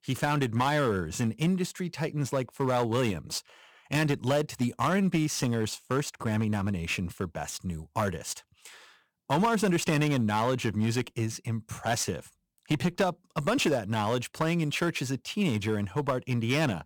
He found admirers and industry titans like Pharrell Williams, and it led to the R&B singer's first Grammy nomination for Best New Artist. Omar's understanding and knowledge of music is impressive. He picked up a bunch of that knowledge playing in church as a teenager in Hobart, Indiana,